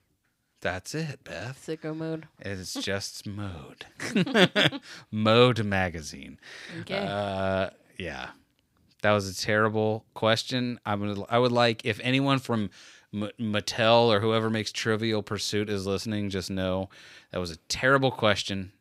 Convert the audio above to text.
that's it beth sicko mood it's just mode mode magazine okay uh yeah, that was a terrible question. I would, I would like if anyone from M- Mattel or whoever makes Trivial Pursuit is listening, just know that was a terrible question.